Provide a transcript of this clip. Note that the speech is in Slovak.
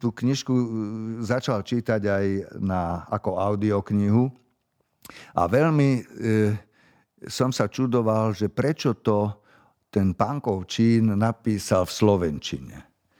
knižku začal čítať aj na, ako audioknihu. A veľmi e, som sa čudoval, že prečo to ten pánkov Čín napísal v slovenčine.